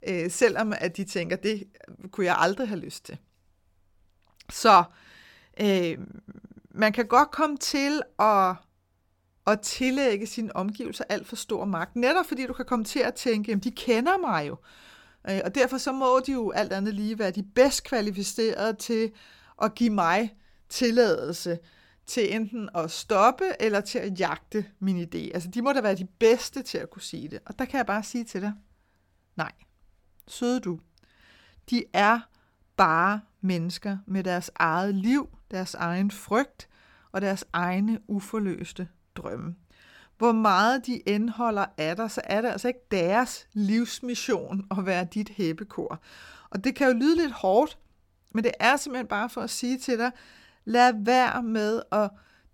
Øh, selvom at de tænker, det kunne jeg aldrig have lyst til. Så øh, man kan godt komme til at, at tillægge sin omgivelser alt for stor magt, netop fordi du kan komme til at tænke, at de kender mig jo, øh, og derfor så må de jo alt andet lige være de bedst kvalificerede til at give mig tilladelse til enten at stoppe eller til at jagte min idé. Altså, de må da være de bedste til at kunne sige det. Og der kan jeg bare sige til dig, nej søde du. De er bare mennesker med deres eget liv, deres egen frygt og deres egne uforløste drømme. Hvor meget de indholder af dig, så er det altså ikke deres livsmission at være dit hæbekor. Og det kan jo lyde lidt hårdt, men det er simpelthen bare for at sige til dig, lad være med at